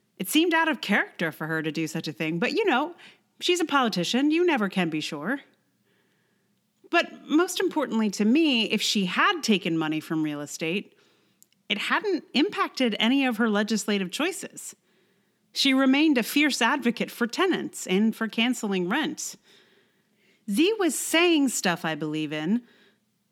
It seemed out of character for her to do such a thing, but you know, she's a politician. You never can be sure. But most importantly to me, if she had taken money from real estate, it hadn't impacted any of her legislative choices. She remained a fierce advocate for tenants and for canceling rent. Zee was saying stuff I believe in.